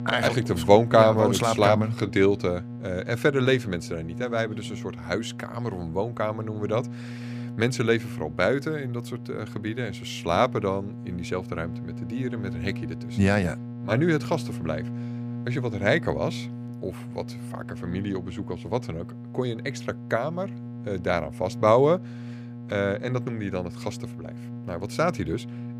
eigenlijk. eigenlijk de woonkamer ja, een slaapgedeelte uh, en verder leven mensen daar niet hè? wij hebben dus een soort huiskamer of een woonkamer noemen we dat mensen leven vooral buiten in dat soort uh, gebieden en ze slapen dan in diezelfde ruimte met de dieren met een hekje ertussen ja ja maar nu het gastenverblijf als je wat rijker was of wat vaker familie op bezoek was of wat dan ook kon je een extra kamer uh, daaraan vastbouwen uh, en dat noemde je dan het gastenverblijf nou wat staat hier dus